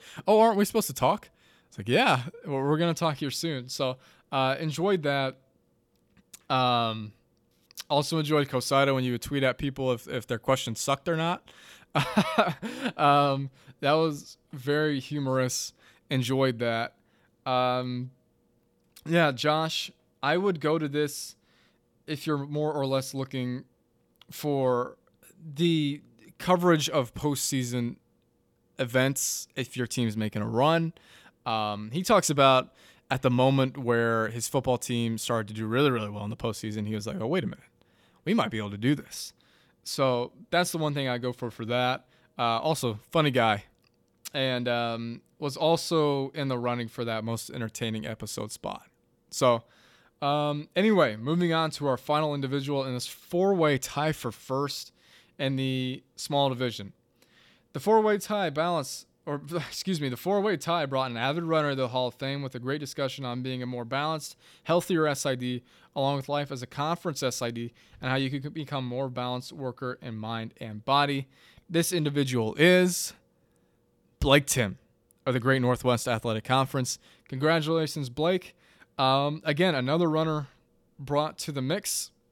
Oh, aren't we supposed to talk? It's like, Yeah, well, we're going to talk here soon. So, uh, enjoyed that. Um, also enjoyed Kosada when you would tweet at people if, if their questions sucked or not. um, that was very humorous. Enjoyed that. Um, yeah, Josh, I would go to this if you're more or less looking for the coverage of postseason events if your team's making a run. Um, he talks about at the moment where his football team started to do really, really well in the postseason, he was like, oh, wait a minute. We might be able to do this, so that's the one thing I go for for that. Uh, also, funny guy, and um, was also in the running for that most entertaining episode spot. So, um, anyway, moving on to our final individual in this four-way tie for first, in the small division, the four-way tie balance, or excuse me, the four-way tie brought an avid runner to the Hall of Fame with a great discussion on being a more balanced, healthier SID along with life as a conference sid and how you can become more balanced worker in mind and body this individual is blake tim of the great northwest athletic conference congratulations blake um, again another runner brought to the mix